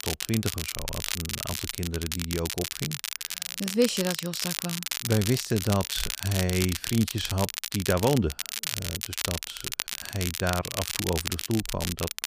tot 20 of zo. had een aantal kinderen die hij ook opving. Dat wist je dat Jos daar kwam? Wij wisten dat hij vriendjes had die daar woonden... Uh, dus dat hij daar af en toe over de vloer kwam, dat,